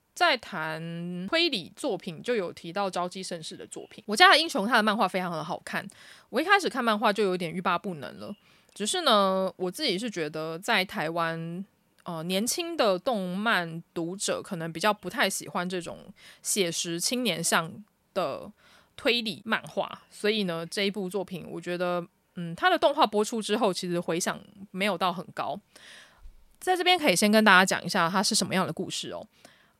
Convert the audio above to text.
在谈推理作品，就有提到朝基盛世的作品。我家的英雄他的漫画非常的好看，我一开始看漫画就有点欲罢不能了。只是呢，我自己是觉得在台湾，呃，年轻的动漫读者可能比较不太喜欢这种写实青年向的推理漫画，所以呢，这一部作品我觉得。嗯，他的动画播出之后，其实回响没有到很高。在这边可以先跟大家讲一下他是什么样的故事哦